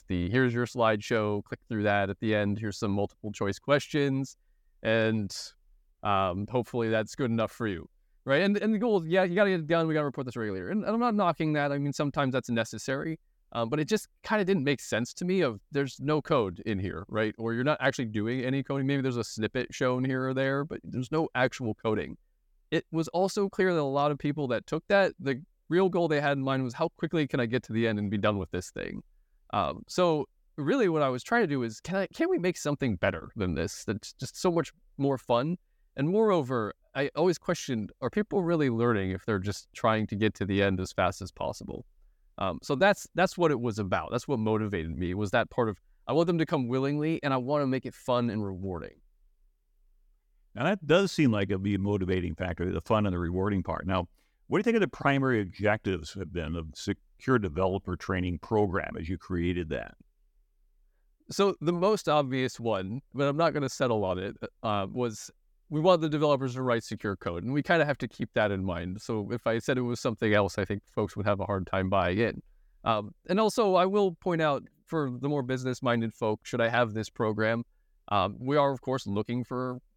the here's your slideshow, click through that at the end, here's some multiple choice questions, and um, hopefully that's good enough for you right and, and the goal is yeah you gotta get it done we gotta report this regularly and, and i'm not knocking that i mean sometimes that's necessary um, but it just kind of didn't make sense to me of there's no code in here right or you're not actually doing any coding maybe there's a snippet shown here or there but there's no actual coding it was also clear that a lot of people that took that the real goal they had in mind was how quickly can i get to the end and be done with this thing um, so really what i was trying to do is can I, can we make something better than this that's just so much more fun and moreover, I always questioned: Are people really learning if they're just trying to get to the end as fast as possible? Um, so that's that's what it was about. That's what motivated me. Was that part of? I want them to come willingly, and I want to make it fun and rewarding. Now that does seem like it a be a motivating factor—the fun and the rewarding part. Now, what do you think of the primary objectives have been of secure developer training program as you created that? So the most obvious one, but I'm not going to settle on it, uh, was. We want the developers to write secure code, and we kind of have to keep that in mind. So, if I said it was something else, I think folks would have a hard time buying it. Um, and also, I will point out for the more business minded folks should I have this program? Um, we are, of course, looking for